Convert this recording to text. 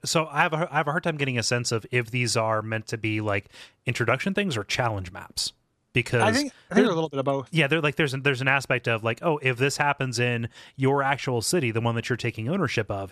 so i have a, I have a hard time getting a sense of if these are meant to be like introduction things or challenge maps because i think, I think a little bit of both yeah they're like there's a, there's an aspect of like oh if this happens in your actual city the one that you're taking ownership of